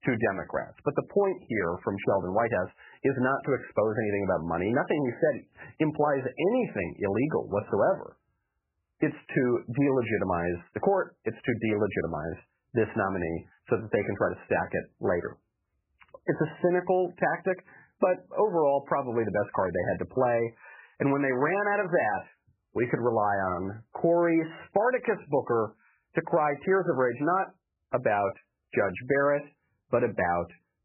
to Democrats. But the point here from Sheldon Whitehouse is not to expose anything about money. Nothing he said implies anything illegal whatsoever. It's to delegitimize the court, it's to delegitimize this nominee so that they can try to stack it later. It's a cynical tactic, but overall, probably the best card they had to play. And when they ran out of that, we could rely on Cory Spartacus Booker to cry tears of rage, not about Judge Barrett, but about